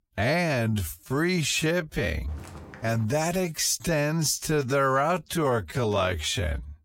and free shipping, and that extends to their outdoor collection.